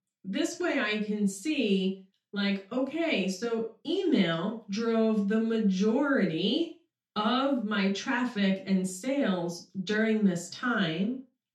This way I can see, like, okay, so email drove the majority of my traffic and sales during this time